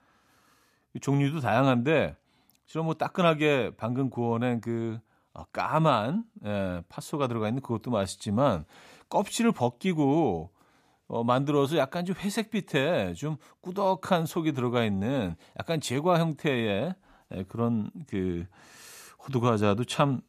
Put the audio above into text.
종류도 다양한데 실은 뭐 따끈하게 방금 구워낸 그 까만 팥소가 들어가 있는 그것도 맛있지만 껍질을 벗기고 어, 만들어서 약간 좀 회색빛에 좀 꾸덕한 속이 들어가 있는 약간 제과 형태의 그런 그 호두과자도 참,